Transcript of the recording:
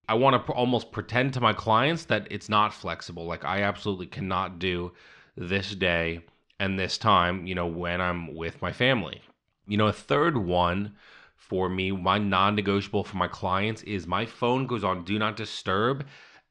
I want to pr- almost pretend to my clients that it's not flexible. Like, I absolutely cannot do this day and this time, you know, when I'm with my family. You know, a third one. For me, my non-negotiable for my clients is my phone goes on do not disturb